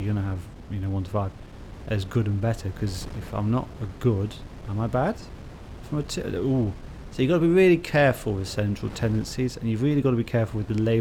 going to have you know one to five as good and better because if i'm not a good am i bad if I'm a t- Ooh. so you've got to be really careful with central tendencies and you've really got to be careful with the